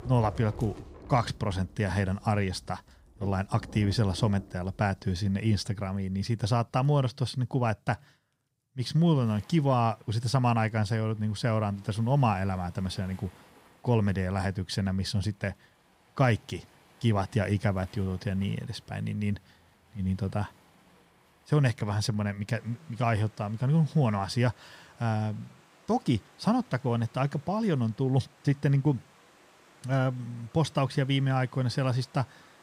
0,2 prosenttia heidän arjesta jollain aktiivisella somettajalla päätyy sinne Instagramiin, niin siitä saattaa muodostua sinne kuva, että miksi muulla on kivaa, kun sitten samaan aikaan sä joudut niin seuraamaan tätä sun omaa elämää tämmöisenä niin kuin 3D-lähetyksenä, missä on sitten kaikki kivat ja ikävät jutut ja niin edespäin, niin, niin, niin, niin tota, se on ehkä vähän semmoinen, mikä, mikä aiheuttaa, mikä on niin kuin huono asia. Ää, toki sanottakoon, että aika paljon on tullut sitten niin kuin, ää, postauksia viime aikoina sellaisista,